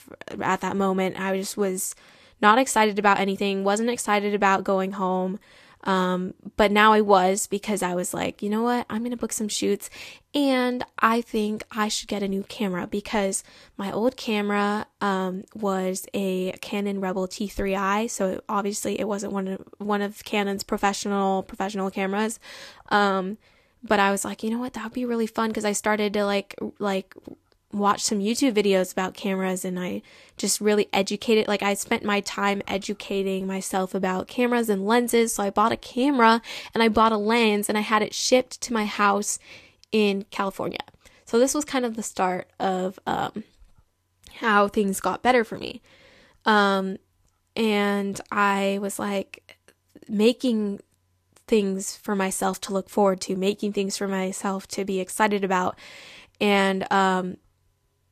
at that moment. I just was not excited about anything wasn't excited about going home um but now i was because i was like you know what i'm gonna book some shoots and i think i should get a new camera because my old camera um was a canon rebel t3i so it, obviously it wasn't one of one of canon's professional professional cameras um but i was like you know what that would be really fun because i started to like like watched some YouTube videos about cameras and I just really educated like I spent my time educating myself about cameras and lenses so I bought a camera and I bought a lens and I had it shipped to my house in California. So this was kind of the start of um how things got better for me. Um and I was like making things for myself to look forward to, making things for myself to be excited about and um